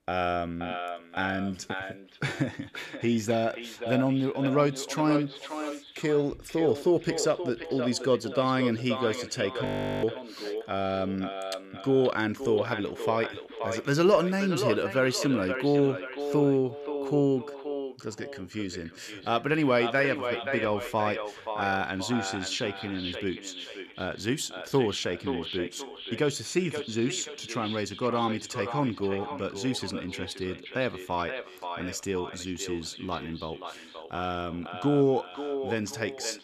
and he's uh, then on the on the road to try and kill Thor. Thor picks up that all these gods are dying and he goes to take Gore. Um, gore and thor have a little fight there's a, there's a lot of names here that are very similar gore thor korg it does get confusing uh, but anyway they have a big old fight uh, and zeus is shaking in his boots uh, zeus thor's shaking in his boots he goes to see zeus to try and raise a god army to take on gore but zeus isn't interested they have a fight and they steal zeus's lightning bolt um, gore then takes